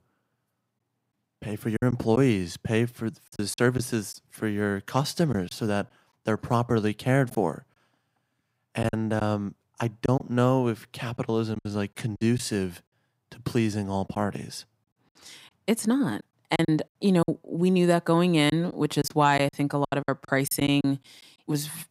pay for your employees pay for the services for your customers so that they're properly cared for and um, i don't know if capitalism is like conducive to pleasing all parties it's not and you know we knew that going in which is why i think a lot of our pricing was